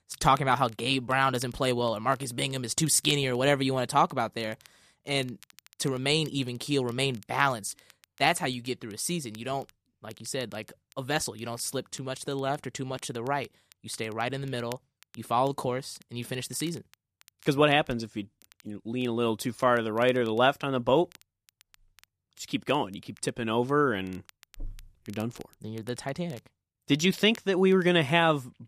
talking about how Gabe Brown doesn't play well, or Marcus Bingham is too skinny, or whatever you want to talk about there. And to remain even keel, remain balanced, that's how you get through a season. You don't, like you said, like a vessel. You don't slip too much to the left or too much to the right. You stay right in the middle. You follow the course, and you finish the season. Because what happens if you, you know, lean a little too far to the right or the left on the boat? You just keep going. You keep tipping over, and you're done for. And you're the Titanic. Did you think that we were going to have